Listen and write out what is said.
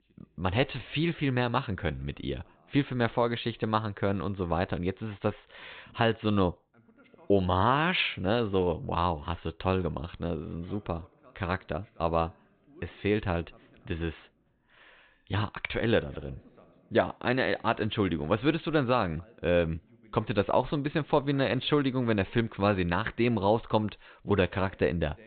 man hätte viel, viel mehr machen können mit ihr. Viel, viel mehr Vorgeschichte machen können und so weiter. Und jetzt ist es das halt so eine Hommage, ne, so, wow, hast du toll gemacht, ne, das ist ein super Charakter. Aber es fehlt halt dieses, ja, aktuelle da drin. Ja, eine Art Entschuldigung. Was würdest du denn sagen? Ähm, kommt dir das auch so ein bisschen vor wie eine Entschuldigung, wenn der Film quasi nach dem rauskommt, wo der Charakter in der